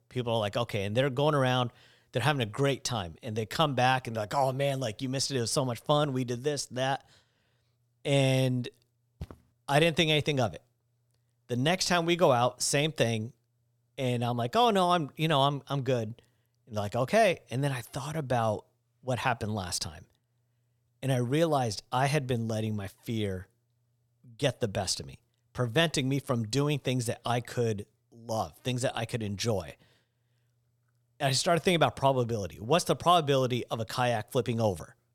people are like, okay. And they're going around, they're having a great time and they come back and they're like, oh man, like you missed it. It was so much fun. We did this, that, and I didn't think anything of it. The next time we go out, same thing, and I'm like, oh no, I'm you know I'm I'm good. And like okay, and then I thought about what happened last time, and I realized I had been letting my fear get the best of me, preventing me from doing things that I could love, things that I could enjoy. And I started thinking about probability. What's the probability of a kayak flipping over?